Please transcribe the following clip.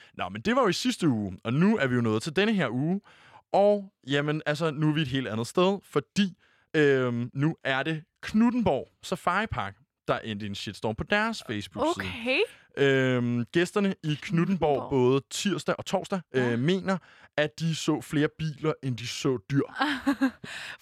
Nå, men det var jo i sidste uge, og nu er vi jo nået til denne her uge, og jamen altså nu er vi et helt andet sted, fordi øh, nu er det Knudsenborg så Park der endte i en shitstorm på deres Facebook-side. Okay. Øhm, gæsterne i Knuttenborg, Knuttenborg både tirsdag og torsdag ja. øh, mener, at de så flere biler, end de så dyr.